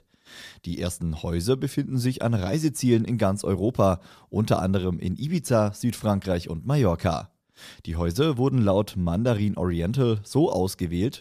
Die ersten Häuser befinden sich an Reisezielen in ganz Europa, unter anderem in Ibiza, Südfrankreich und Mallorca. Die Häuser wurden laut Mandarin Oriental so ausgewählt,